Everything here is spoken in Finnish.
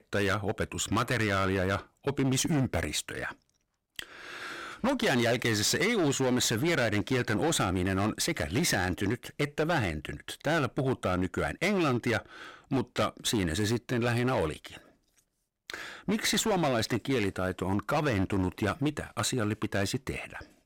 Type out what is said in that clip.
opetusmateriaalia ja oppimisympäristöjä. Nokian jälkeisessä EU-Suomessa vieraiden kielten osaaminen on sekä lisääntynyt että vähentynyt. Täällä puhutaan nykyään englantia, mutta siinä se sitten lähinnä olikin. Miksi suomalaisten kielitaito on kaventunut ja mitä asialle pitäisi tehdä?